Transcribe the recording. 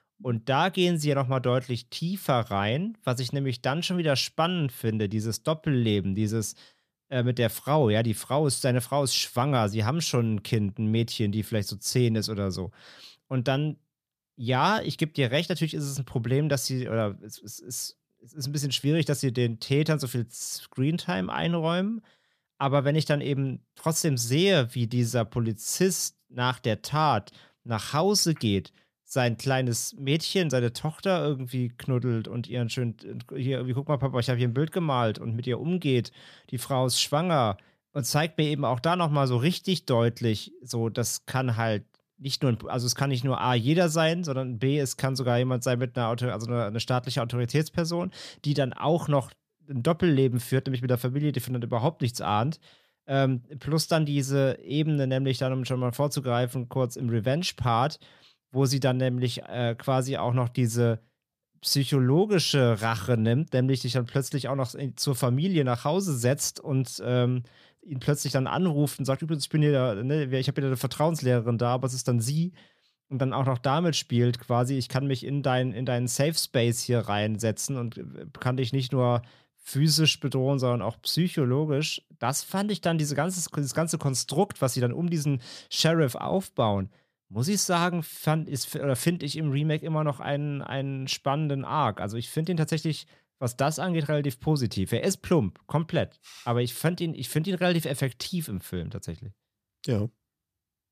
und da gehen sie ja noch mal deutlich tiefer rein, was ich nämlich dann schon wieder spannend finde, dieses Doppelleben, dieses äh, mit der Frau, ja, die Frau ist, seine Frau ist schwanger. Sie haben schon ein Kind, ein Mädchen, die vielleicht so zehn ist oder so. Und dann, ja, ich gebe dir recht, natürlich ist es ein Problem, dass sie, oder es, es, es ist ein bisschen schwierig, dass sie den Tätern so viel Screentime einräumen. Aber wenn ich dann eben trotzdem sehe, wie dieser Polizist nach der Tat nach Hause geht sein kleines Mädchen, seine Tochter irgendwie knuddelt und ihren schön hier, wie guck mal Papa, ich habe hier ein Bild gemalt und mit ihr umgeht. Die Frau ist schwanger und zeigt mir eben auch da noch mal so richtig deutlich, so das kann halt nicht nur, also es kann nicht nur a jeder sein, sondern b es kann sogar jemand sein mit einer autor, also eine staatliche Autoritätsperson, die dann auch noch ein Doppelleben führt, nämlich mit der Familie, die von überhaupt nichts ahnt. Ähm, plus dann diese Ebene, nämlich dann um schon mal vorzugreifen, kurz im Revenge-Part wo sie dann nämlich äh, quasi auch noch diese psychologische Rache nimmt, nämlich sich dann plötzlich auch noch in, zur Familie nach Hause setzt und ähm, ihn plötzlich dann anruft und sagt, ich bin hier, da, ne, ich habe hier eine Vertrauenslehrerin da, aber es ist dann sie und dann auch noch damit spielt quasi, ich kann mich in dein, in deinen Safe Space hier reinsetzen und kann dich nicht nur physisch bedrohen, sondern auch psychologisch. Das fand ich dann dieses ganze, dieses ganze Konstrukt, was sie dann um diesen Sheriff aufbauen muss ich sagen, finde ich im Remake immer noch einen, einen spannenden Arc. Also ich finde ihn tatsächlich, was das angeht, relativ positiv. Er ist plump, komplett. Aber ich finde ihn, find ihn relativ effektiv im Film tatsächlich. Ja,